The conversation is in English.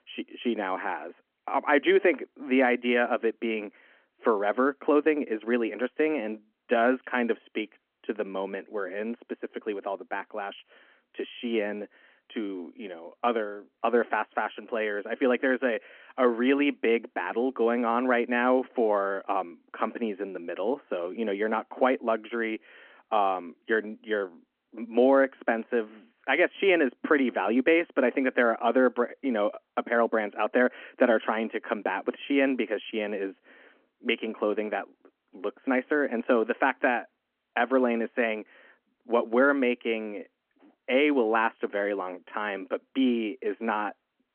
she she now has. Um, I do think the idea of it being forever clothing is really interesting and does kind of speak to the moment we're in, specifically with all the backlash to Shein. To you know, other, other fast fashion players, I feel like there's a a really big battle going on right now for um, companies in the middle. So you know, you're not quite luxury, um, you're you're more expensive. I guess Shein is pretty value based, but I think that there are other you know apparel brands out there that are trying to combat with Shein because Shein is making clothing that looks nicer. And so the fact that Everlane is saying what we're making. A will last a very long time, but B is not